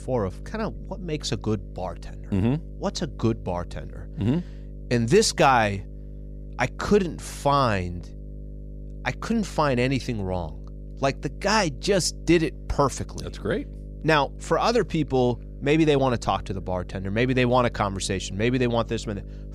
of kind of what makes a good bartender. Mm-hmm. What's a good bartender? Mm-hmm. And this guy, I couldn't find, I couldn't find anything wrong. Like the guy just did it perfectly. That's great. Now, for other people, maybe they want to talk to the bartender. Maybe they want a conversation. Maybe they want this. Minute.